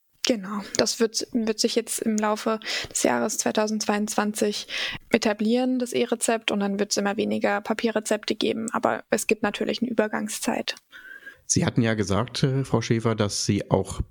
Genau, das wird, wird sich jetzt im Laufe des Jahres 2022 etablieren, das E-Rezept. Und dann wird es immer weniger Papierrezepte geben. Aber es gibt natürlich eine Übergangszeit. Sie hatten ja gesagt, Frau Schäfer, dass Sie auch